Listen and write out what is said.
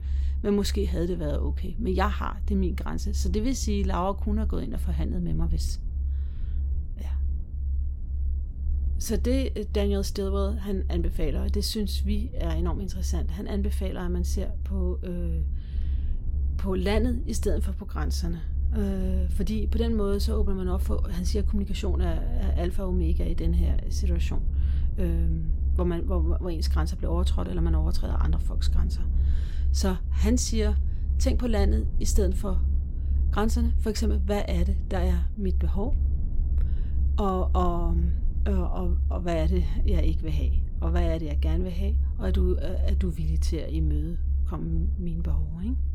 men måske havde det været okay. Men jeg har, det er min grænse, så det vil sige, at Laura kunne have gået ind og forhandlet med mig, hvis... Så det Daniel Stillwood, han anbefaler, og det synes vi er enormt interessant, han anbefaler, at man ser på, øh, på landet, i stedet for på grænserne. Øh, fordi på den måde så åbner man op for, han siger at kommunikation er, er alfa og omega i den her situation, øh, hvor man hvor, hvor ens grænser bliver overtrådt, eller man overtræder andre folks grænser. Så han siger, tænk på landet i stedet for grænserne. For eksempel, hvad er det, der er mit behov? Og, og og, og, og hvad er det jeg ikke vil have Og hvad er det jeg gerne vil have Og er du, er du villig til at komme Mine behov, ikke?